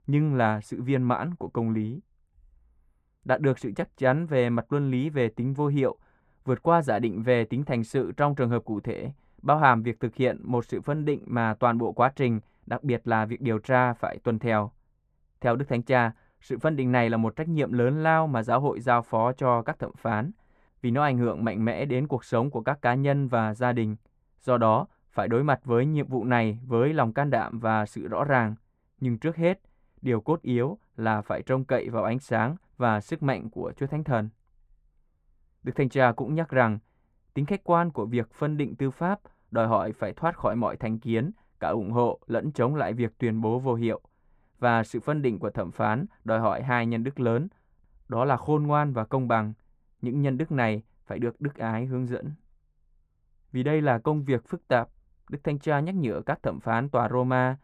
nhưng là sự viên mãn của công lý. Đã được sự chắc chắn về mặt luân lý về tính vô hiệu, vượt qua giả định về tính thành sự trong trường hợp cụ thể, bao hàm việc thực hiện một sự phân định mà toàn bộ quá trình, đặc biệt là việc điều tra, phải tuân theo. Theo Đức Thánh Cha, sự phân định này là một trách nhiệm lớn lao mà giáo hội giao phó cho các thẩm phán, vì nó ảnh hưởng mạnh mẽ đến cuộc sống của các cá nhân và gia đình. Do đó, phải đối mặt với nhiệm vụ này với lòng can đảm và sự rõ ràng. Nhưng trước hết, điều cốt yếu là phải trông cậy vào ánh sáng và sức mạnh của chúa thánh thần. Đức Thánh Cha cũng nhắc rằng tính khách quan của việc phân định tư pháp đòi hỏi phải thoát khỏi mọi thành kiến, cả ủng hộ lẫn chống lại việc tuyên bố vô hiệu và sự phân định của thẩm phán đòi hỏi hai nhân đức lớn, đó là khôn ngoan và công bằng, những nhân đức này phải được đức ái hướng dẫn. Vì đây là công việc phức tạp, đức thanh tra nhắc nhở các thẩm phán tòa Roma